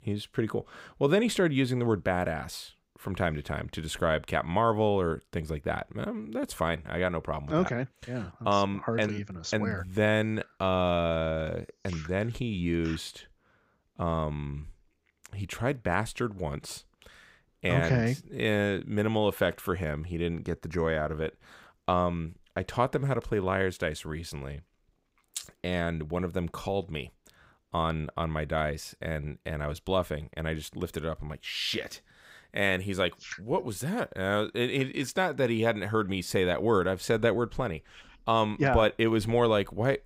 he's pretty cool well then he started using the word badass from time to time, to describe Cap Marvel or things like that, well, that's fine. I got no problem with okay. that. Okay. Yeah. Um. And, even a and swear. And then, uh, and then he used, um, he tried bastard once, and okay. it, minimal effect for him. He didn't get the joy out of it. Um, I taught them how to play liars dice recently, and one of them called me on on my dice and and i was bluffing and i just lifted it up i'm like shit and he's like what was that and was, it, it, it's not that he hadn't heard me say that word i've said that word plenty um yeah. but it was more like why